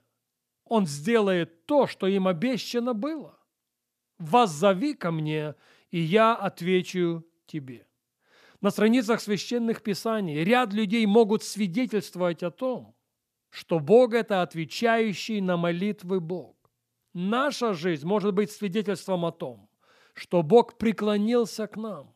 Он сделает то, что им обещано было. «Воззови ко мне, и я отвечу тебе». На страницах священных писаний ряд людей могут свидетельствовать о том, что Бог – это отвечающий на молитвы Бог. Наша жизнь может быть свидетельством о том, что Бог преклонился к нам,